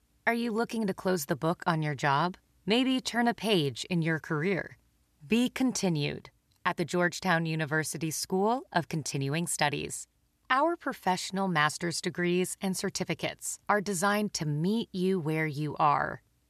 Are you looking to close the book on your job? Maybe turn a page in your career. Be continued. At the Georgetown University School of Continuing Studies. Our professional master's degrees and certificates are designed to meet you where you are